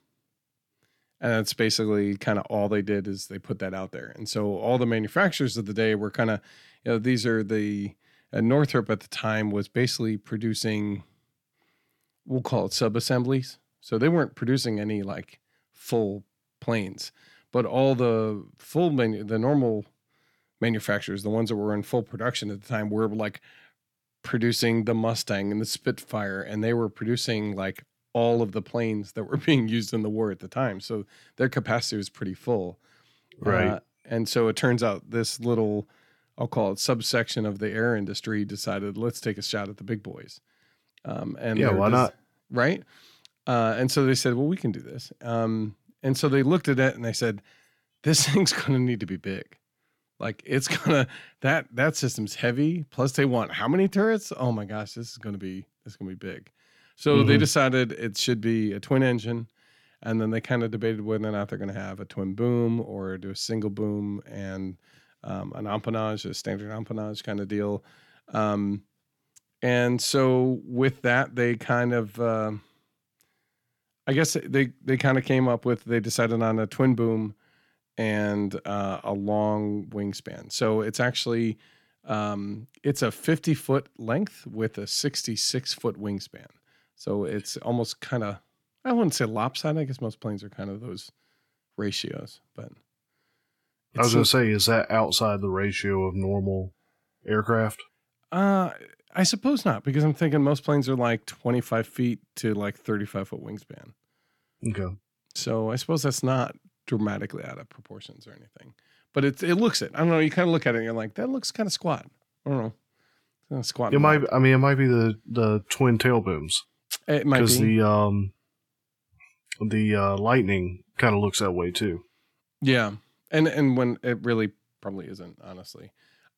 and that's basically kind of all they did is they put that out there. And so all the manufacturers of the day were kind of, you know, these are the uh, Northrop at the time was basically producing, we'll call it sub assemblies. So they weren't producing any like full planes. But all the full, manu- the normal manufacturers, the ones that were in full production at the time were like producing the Mustang and the Spitfire. And they were producing like, all of the planes that were being used in the war at the time, so their capacity was pretty full, right? Uh, and so it turns out this little, I'll call it, subsection of the air industry decided, let's take a shot at the big boys. Um, and yeah, why dis- not? Right? Uh, and so they said, well, we can do this. Um, And so they looked at it and they said, this thing's going to need to be big, like it's gonna that that system's heavy. Plus, they want how many turrets? Oh my gosh, this is going to be this going to be big so mm-hmm. they decided it should be a twin engine and then they kind of debated whether or not they're going to have a twin boom or do a single boom and um, an empennage a standard empennage kind of deal um, and so with that they kind of uh, i guess they, they kind of came up with they decided on a twin boom and uh, a long wingspan so it's actually um, it's a 50 foot length with a 66 foot wingspan so it's almost kind of—I wouldn't say lopsided. I guess most planes are kind of those ratios. But I was going to say—is that outside the ratio of normal aircraft? Uh, I suppose not, because I'm thinking most planes are like 25 feet to like 35 foot wingspan. Okay. So I suppose that's not dramatically out of proportions or anything. But it—it looks it. I don't know. You kind of look at it and you're like, that looks kind of squat. I don't know. Squat. It might—I mean—it might be the, the twin tail booms. Because be. the um, the uh, lightning kind of looks that way too. Yeah, and and when it really probably isn't honestly.